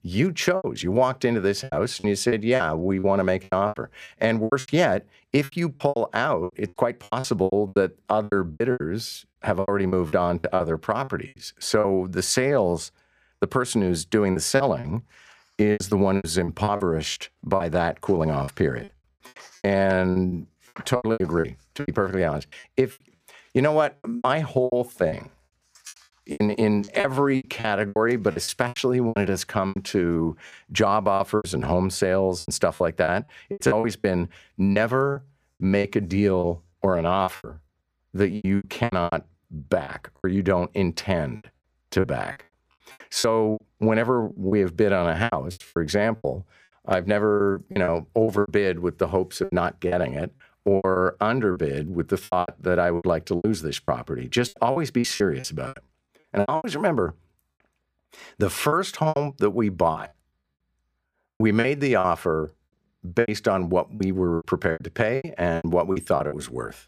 You chose. You walked into this house and you said, Yeah, we wanna make an offer. And worse yet, if you pull out, it's quite possible that other bidders have already moved on to other properties. So the sales the person who's doing the selling is the one who's impoverished by that cooling off period. And totally agree, to be perfectly honest. If you know what, my whole thing in in every category, but especially when it has come to job offers and home sales and stuff like that, it's always been never make a deal or an offer that you cannot back or you don't intend to back. So whenever we have bid on a house, for example, I've never, you know, overbid with the hopes of not getting it or underbid with the thought that I would like to lose this property. Just always be serious about it. And I always remember the first home that we bought. We made the offer based on what we were prepared to pay and what we thought it was worth.